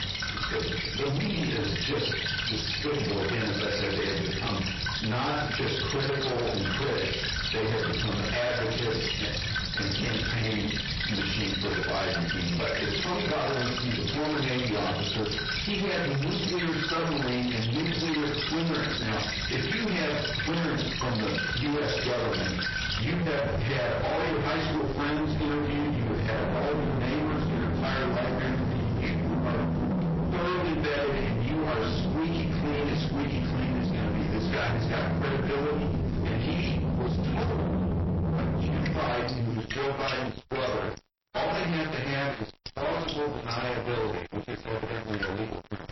the the media is just despicable. Again, as I said, they have become not just critical and critics. They have become advocates. And, and campaign machine for the Biden team but this Tony Bobulinski is a former Navy officer he had nuclear submarine and nuclear clearance now if you have clearance from the US government you have had all your high school friends interviewed you have had all your neighbors your entire life interviewed you are thoroughly vetted and you are squeaky clean as squeaky clean as going to be this guy has got credibility and he was told by jim biden who is joe biden's brother all they have to have is plausible deniability which is evidently a legal term